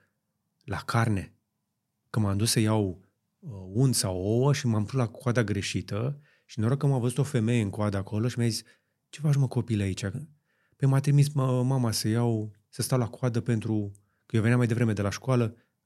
la carne. Că m-am dus să iau uh, un sau ouă și m-am pus la coada greșită și noroc că m-a văzut o femeie în coadă acolo și mi-a zis ce faci mă copil aici? Pe păi m-a trimis m-a, mama să iau, să stau la coadă pentru că eu veneam mai devreme de la școală